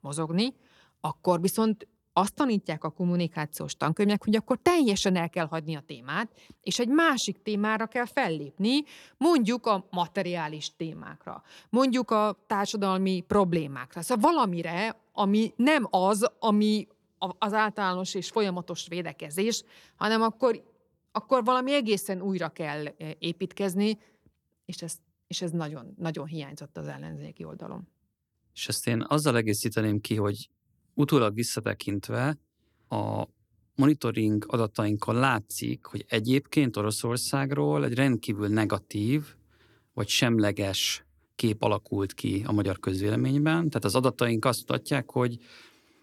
mozogni, akkor viszont azt tanítják a kommunikációs tankönyvek, hogy akkor teljesen el kell hagyni a témát, és egy másik témára kell fellépni, mondjuk a materiális témákra, mondjuk a társadalmi problémákra. Szóval valamire, ami nem az, ami az általános és folyamatos védekezés, hanem akkor akkor valami egészen újra kell építkezni, és ez, és ez nagyon, nagyon hiányzott az ellenzéki oldalom. És ezt én azzal egészíteném ki, hogy utólag visszatekintve a monitoring adatainkon látszik, hogy egyébként Oroszországról egy rendkívül negatív vagy semleges kép alakult ki a magyar közvéleményben. Tehát az adataink azt mutatják, hogy